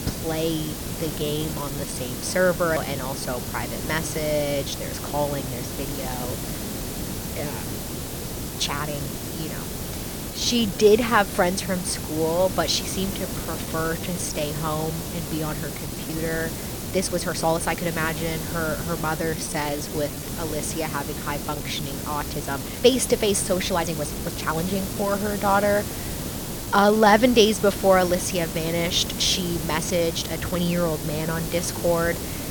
play the game on the same server and also private message, there's calling, there's video um chatting, you know. She did have friends from school, but she seemed to prefer to stay home and be on her computer this was her solace, I could imagine. Her, her mother says with Alicia having high functioning autism, face to face socializing was, was challenging for her daughter. 11 days before Alicia vanished, she messaged a 20 year old man on Discord.